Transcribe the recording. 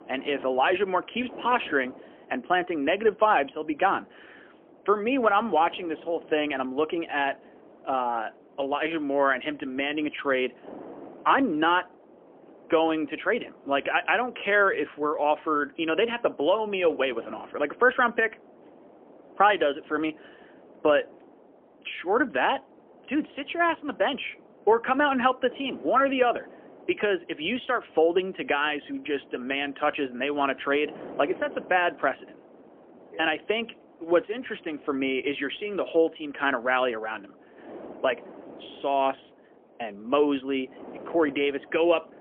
And if Elijah Moore keeps posturing and planting negative vibes, he'll be gone. For me, when I'm watching this whole thing and I'm looking at uh Elijah Moore and him demanding a trade, I'm not. Going to trade him. Like, I, I don't care if we're offered, you know, they'd have to blow me away with an offer. Like, a first round pick probably does it for me. But short of that, dude, sit your ass on the bench or come out and help the team, one or the other. Because if you start folding to guys who just demand touches and they want to trade, like, it sets a bad precedent. Yeah. And I think what's interesting for me is you're seeing the whole team kind of rally around him. Like, Sauce and Mosley and Corey Davis go up